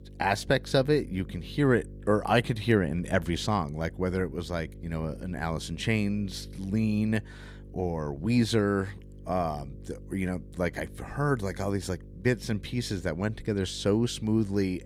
aspects of it you can hear it or I could hear it in every song like whether it was like you know an Alice in Chains, Lean or Weezer um, you know like I've heard like all these like bits and pieces that went together so smoothly